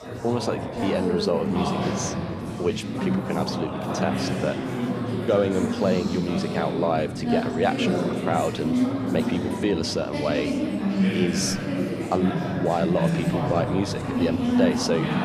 almost like the end result of music is which people can absolutely contest. But going and playing your music out live to get a reaction from a crowd and make people feel a certain way is a, why a lot of people write music at the end of the day so